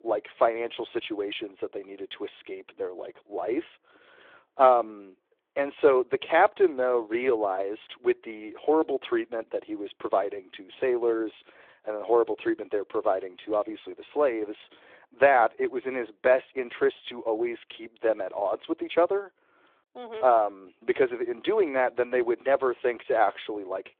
like financial situations that they needed to escape their like life um and so the captain though realized with the horrible treatment that he was providing to sailors and the horrible treatment they're providing to obviously the slaves that it was in his best interest to always keep them at odds with each other mm-hmm. um, because in doing that then they would never think to actually like